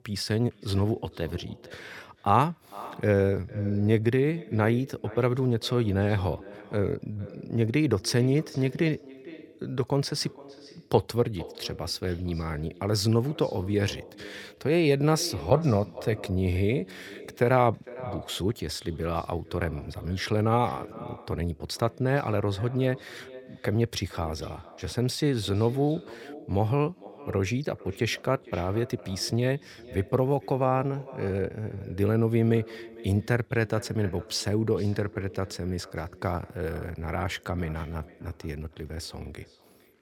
píseň znovu otevřít. A e, někdy najít opravdu něco jiného. E, někdy ji docenit, někdy dokonce si potvrdit třeba své vnímání, ale znovu to ověřit. To je jedna z hodnot té knihy, která, bůh suť, jestli byla autorem zamýšlená, to není podstatné, ale rozhodně ke mně přicházela. Že jsem si znovu mohl a potěškat právě ty písně, vyprovokován e, Dylanovými interpretacemi nebo pseudointerpretacemi, zkrátka e, narážkami na, na, na ty jednotlivé songy.